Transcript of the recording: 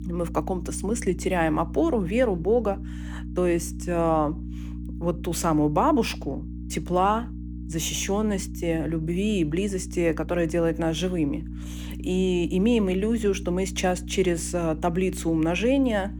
мы в каком-то смысле теряем опору, веру, в Бога. То есть вот ту самую бабушку тепла, защищенности, любви и близости, которая делает нас живыми. И имеем иллюзию, что мы сейчас через таблицу умножения